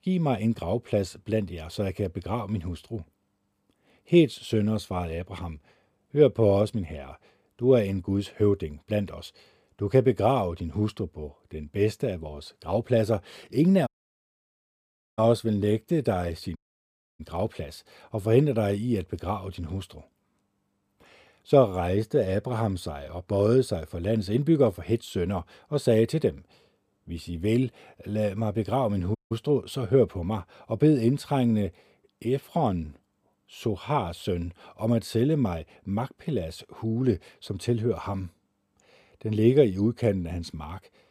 Giv mig en gravplads blandt jer, så jeg kan begrave min hustru. Hets sønner svarede Abraham, Hør på os, min herre. Du er en Guds høvding blandt os. Du kan begrave din hustru på den bedste af vores gravpladser. Ingen af os vil nægte dig sin gravplads og forhindre dig i at begrave din hustru. Så rejste Abraham sig og bøjede sig for landets indbyggere for hets sønner og sagde til dem, Hvis I vil, lad mig begrave min hustru, så hør på mig, og bed indtrængende Efron, Sohars søn, om at sælge mig magpillas hule, som tilhører ham. Den ligger i udkanten af hans mark.